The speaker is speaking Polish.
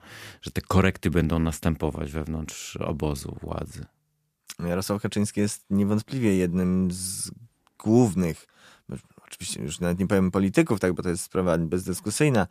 że te korekty będą następować wewnątrz obozu władzy. Jarosław Kaczyński jest niewątpliwie jednym z głównych, oczywiście już nawet nie powiem polityków, tak, bo to jest sprawa bezdyskusyjna,